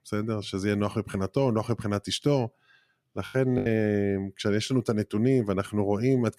בסדר? שזה יהיה נוח מבחינתו, נוח מבחינת אשתו. לכן כשיש לנו את הנתונים ואנחנו רואים עד